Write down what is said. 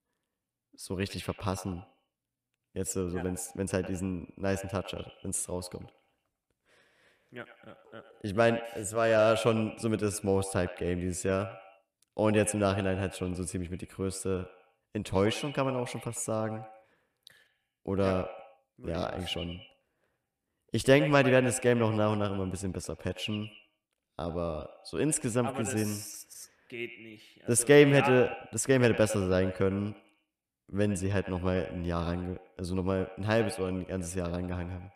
so richtig verpassen. Jetzt, so, so ja. wenn es halt diesen nice Touch hat, wenn es rauskommt. Ja, ja. ja. Ich meine, es war ja schon somit das Most-Type-Game dieses Jahr und jetzt im Nachhinein halt schon so ziemlich mit die größte Enttäuschung kann man auch schon fast sagen oder ja, ja eigentlich sein. schon ich denke mal die werden das Game noch nach und nach immer ein bisschen besser patchen aber so insgesamt aber gesehen das, geht nicht. Also, das Game ja. hätte das Game hätte besser sein können wenn sie halt noch mal ein Jahr rein range- also noch mal ein halbes oder ein ganzes Jahr reingehangen